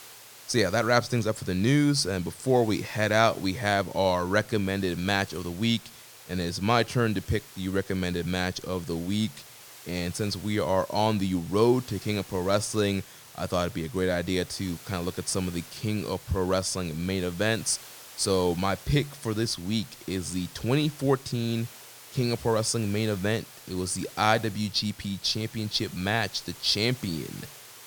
so yeah, that wraps things up for the news. And before we head out, we have our recommended match of the week, and it's my turn to pick the recommended match of the week. And since we are on the road to King of Pro Wrestling. I thought it'd be a great idea to kind of look at some of the King of Pro Wrestling main events. So, my pick for this week is the 2014 King of Pro Wrestling main event. It was the IWGP Championship match. The champion,